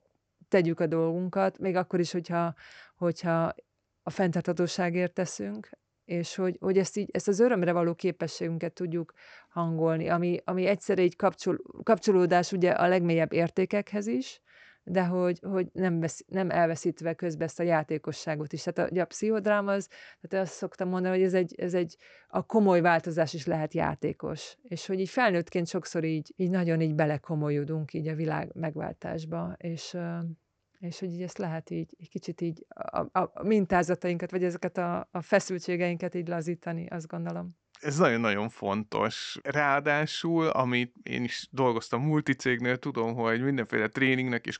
tegyük a dolgunkat, még akkor is, hogyha, hogyha a fenntarthatóságért teszünk, és hogy, hogy ezt, így, ezt, az örömre való képességünket tudjuk hangolni, ami, ami egyszerűen egy kapcsol, kapcsolódás ugye a legmélyebb értékekhez is, de hogy, hogy nem, veszi, nem elveszítve közben ezt a játékosságot is. Tehát a, a pszichodráma az, tehát azt szoktam mondani, hogy ez egy, ez egy, a komoly változás is lehet játékos. És hogy így felnőttként sokszor így, így nagyon így belekomolyodunk így a világ megváltásba, és, és, hogy így ezt lehet így, egy kicsit így a, a, a, mintázatainkat, vagy ezeket a, a feszültségeinket így lazítani, azt gondolom ez nagyon-nagyon fontos. Ráadásul, amit én is dolgoztam multicégnél, tudom, hogy mindenféle tréningnek és